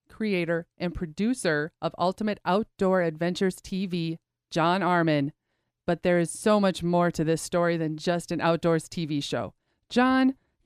creator, and producer of Ultimate Outdoor Adventures TV, John Arman but there is so much more to this story than just an outdoors tv show john